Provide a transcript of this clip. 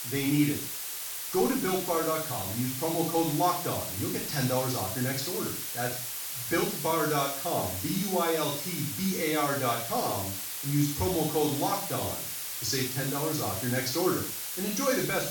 they needed. Go to builtbar.com and use promo code LOCKEDON and you'll get $10 off your next order. That's builtbar.com, B U I L T B A R.com and use promo code LOCKEDON to save $10 off your next order and enjoy the best